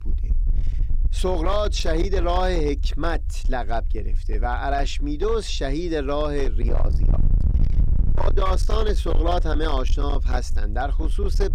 بوده سقراط شهید راه حکمت لقب گرفته و عرشمیدوس شهید راه ریاضیات با داستان سغلات همه آشنا هستند در خصوص